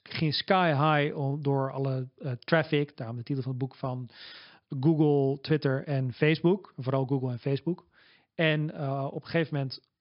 ging sky high door alle uh, traffic, daarom de titel van het boek van. Google, Twitter en Facebook. Vooral Google en Facebook. En uh, op een gegeven moment